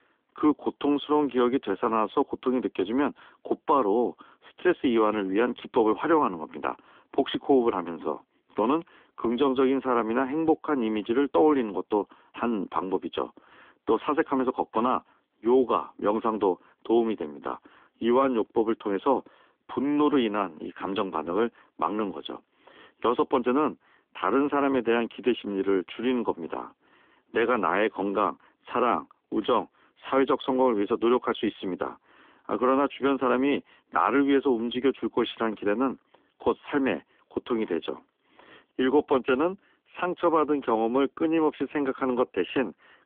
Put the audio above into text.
그 고통스러운 기억이 되살아서 고통이 느껴지면 곧바로 스트레스 이완을 위한 기법을 활용하는 겁니다. 복식 호흡을 하면서 또는 긍정적인 사람이나 행복한 이미지를 떠올리는 것도 한 방법이죠. 또 사색하면서 걷거나. 요가, 명상도 도움이 됩니다. 이완 욕법을 통해서 분노로 인한 이 감정 반응을 막는 거죠. 여섯 번째는 다른 사람에 대한 기대 심리를 줄이는 겁니다. 내가 나의 건강, 사랑, 우정, 사회적 성공을 위해서 노력할 수 있습니다. 아 그러나 주변 사람이 나를 위해서 움직여 줄 것이라는 기대는 곧 삶의 고통이 되죠. 일곱 번째는 상처받은 경험을 끊임없이 생각하는 것 대신